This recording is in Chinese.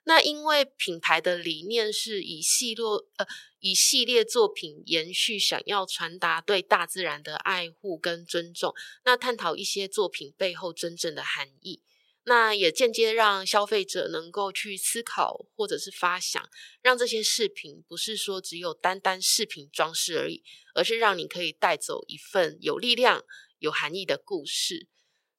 那因为品牌的理念是以系列呃以系列作品延续想要传达对大自然的爱护跟尊重。那探讨一些作品背后真正的含义，那也间接让消费者能够去思考或者是发想，让这些饰品不是说只有单单饰品装饰而已，而是让你可以带走一份有力量。有含义的故事